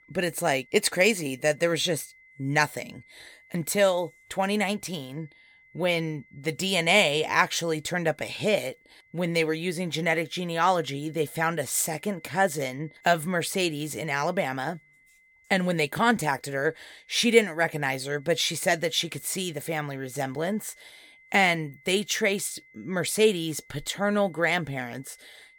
But it's like, it's crazy that there was just nothing until 2019. When the DNA actually turned up a hit, when they were using genetic genealogy, they found a second cousin of Mercedes in Alabama. And when they contacted her, she didn't recognize her, but she said that she could see the family resemblance. And they traced Mercedes' paternal grandparents